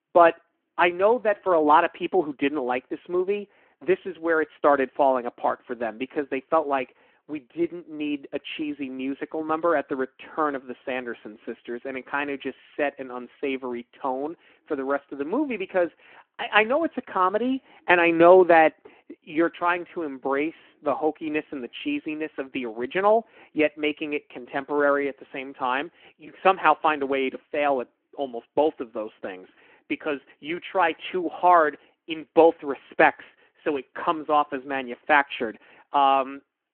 but I know that for a lot of people who didn't like this movie, this is where it started falling apart for them because they felt like we didn't need a cheesy musical number at the return of the Sanderson sisters and it kind of just set an unsavory tone for the rest of the movie because I-, I know it's a comedy and I know that you're trying to embrace the hokiness and the cheesiness of the original, yet making it contemporary at the same time. You somehow find a way to fail at almost both of those things because you try too hard in both respects so it comes off as manufactured. Um